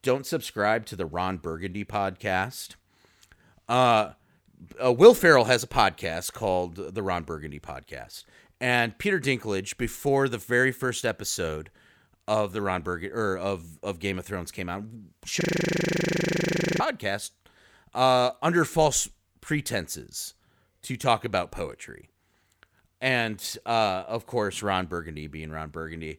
don't subscribe to the Ron Burgundy podcast, uh, uh, Will Farrell has a podcast called the Ron Burgundy Podcast. And Peter Dinklage, before the very first episode, of the Ron Burgundy or of of Game of Thrones came out, showed podcast uh, under false pretenses to talk about poetry, and uh, of course Ron Burgundy, being Ron Burgundy,